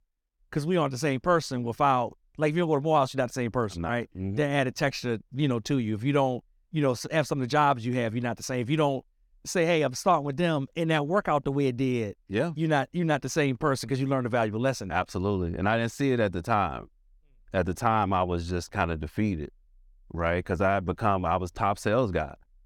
we aren't the same person without, like, if you go to out you're not the same person, not, right? Mm-hmm. they add a texture, you know, to you. If you don't you know, have some of the jobs you have, you're not the same. If you don't say, Hey, I'm starting with them in that workout, the way it did. Yeah. You're not, you're not the same person because you learned a valuable lesson. Absolutely. And I didn't see it at the time. At the time I was just kind of defeated, right? Cause I had become, I was top sales guy,